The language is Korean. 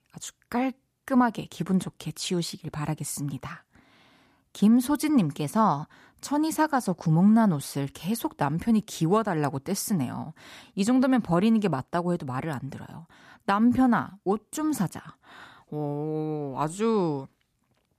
아주 깔끔하게 기분 좋게 치우시길 바라겠습니다. 김소진 님께서 천이사 가서 구멍난 옷을 계속 남편이 기워달라고 떼쓰네요. 이 정도면 버리는 게 맞다고 해도 말을 안 들어요. 남편아 옷좀 사자. 오 아주